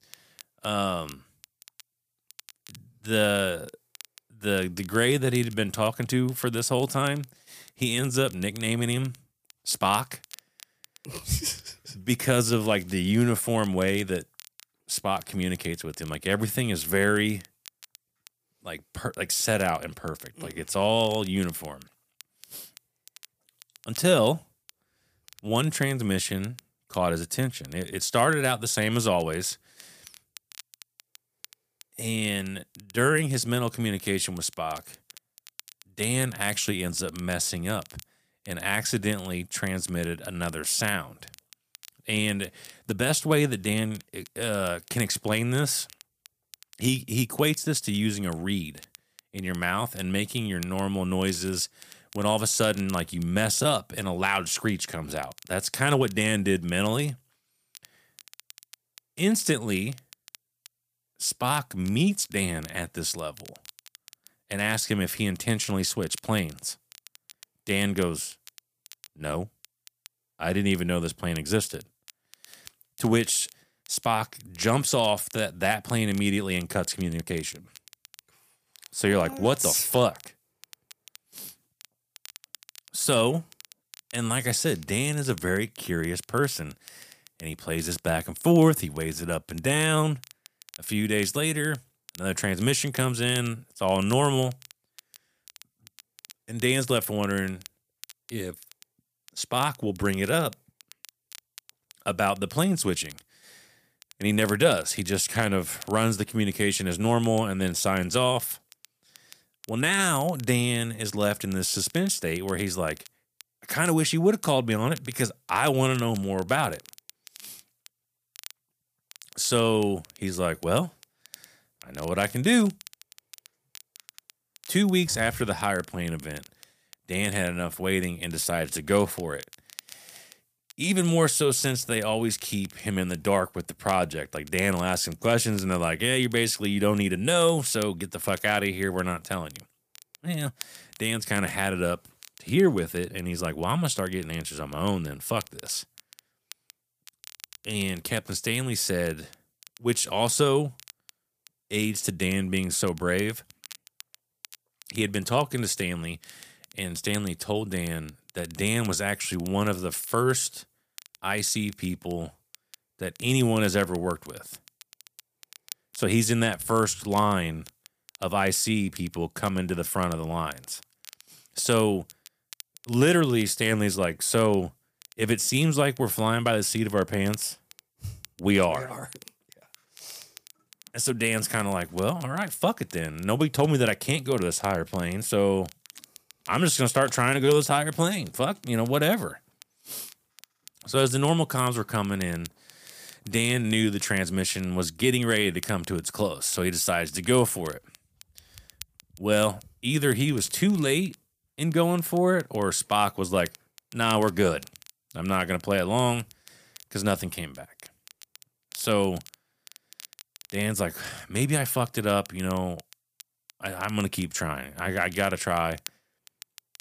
Um. The, the the gray that he'd been talking to for this whole time he ends up nicknaming him spock because of like the uniform way that spock communicates with him like everything is very like per, like set out and perfect like it's all uniform until one transmission caught his attention it, it started out the same as always and during his mental communication with Spock, Dan actually ends up messing up and accidentally transmitted another sound. And the best way that Dan uh, can explain this, he, he equates this to using a reed in your mouth and making your normal noises when all of a sudden, like you mess up and a loud screech comes out. That's kind of what Dan did mentally. Instantly, Spock meets Dan at this level and asks him if he intentionally switched planes. Dan goes, No, I didn't even know this plane existed. To which Spock jumps off that, that plane immediately and cuts communication. So you're like, What the fuck? So, and like I said, Dan is a very curious person and he plays this back and forth, he weighs it up and down. A few days later, another transmission comes in. It's all normal. And Dan's left wondering if Spock will bring it up about the plane switching. And he never does. He just kind of runs the communication as normal and then signs off. Well, now Dan is left in this suspense state where he's like, I kind of wish he would have called me on it because I want to know more about it. So he's like, Well, I know what I can do. Two weeks after the higher plane event, Dan had enough waiting and decided to go for it. Even more so since they always keep him in the dark with the project. Like Dan will ask him questions and they're like, Yeah, hey, you basically you don't need to no, know, so get the fuck out of here. We're not telling you. Yeah, Dan's kind of had it up to here with it, and he's like, Well, I'm gonna start getting answers on my own then. Fuck this. And Captain Stanley said, which also aids to Dan being so brave. He had been talking to Stanley, and Stanley told Dan that Dan was actually one of the first IC people that anyone has ever worked with. So he's in that first line of IC people coming to the front of the lines. So literally, Stanley's like, so. If it seems like we're flying by the seat of our pants, we are. We are. Yeah. And so Dan's kind of like, well, all right, fuck it then. Nobody told me that I can't go to this higher plane. So I'm just going to start trying to go to this higher plane. Fuck, you know, whatever. So as the normal comms were coming in, Dan knew the transmission was getting ready to come to its close. So he decides to go for it. Well, either he was too late in going for it or Spock was like, nah, we're good. I'm not going to play it long because nothing came back. So Dan's like, maybe I fucked it up. You know, I, I'm going to keep trying. I, I got to try.